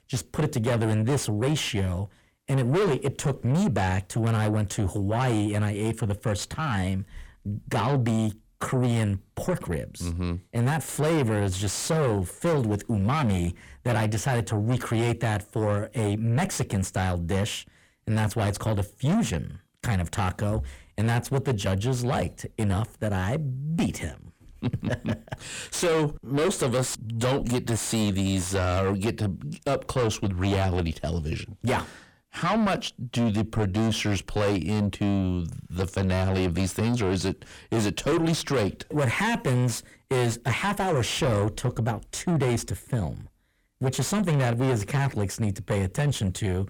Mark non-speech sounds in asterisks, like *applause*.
just put it together in this ratio and it really it took me back to when i went to hawaii and i ate for the first time galbi korean pork ribs mm-hmm. and that flavor is just so filled with umami that i decided to recreate that for a mexican style dish and that's why it's called a fusion kind of taco and that's what the judges liked enough that i beat him *laughs* *laughs* so most of us don't get to see these uh, or get to up close with reality television yeah how much do the producers play into the finale of these things or is it is it totally straight what happens is a half hour show took about 2 days to film which is something that we as catholics need to pay attention to